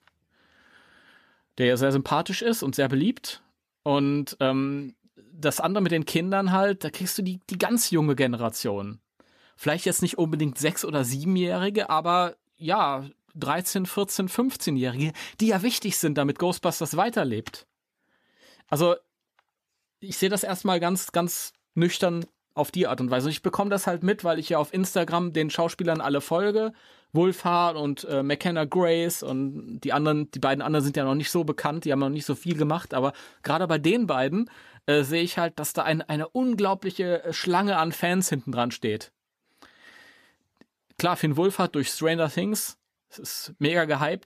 Der ja sehr sympathisch ist und sehr beliebt. Und ähm, das andere mit den Kindern halt, da kriegst du die, die ganz junge Generation. Vielleicht jetzt nicht unbedingt sechs- oder siebenjährige, aber ja, 13-, 14-, 15-Jährige, die ja wichtig sind, damit Ghostbusters weiterlebt. Also, ich sehe das erstmal mal ganz, ganz nüchtern auf die Art und Weise und ich bekomme das halt mit, weil ich ja auf Instagram den Schauspielern alle folge, Wolfhart und äh, McKenna Grace und die anderen, die beiden anderen sind ja noch nicht so bekannt, die haben noch nicht so viel gemacht, aber gerade bei den beiden äh, sehe ich halt, dass da ein, eine unglaubliche Schlange an Fans hinten dran steht. Klar Finn Wolfhart durch Stranger Things, ist mega